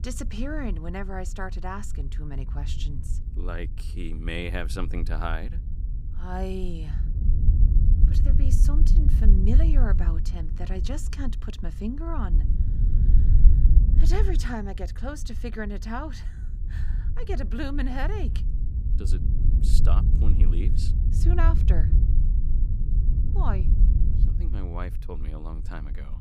Disappearing whenever I started asking too many questions. Like he may have something to hide? I. But there be something familiar about him that I just can't put my finger on. And every time I get close to figuring it out, I get a bloomin' headache. Does it stop when he leaves? Soon after. Why? Something my wife told me a long time ago.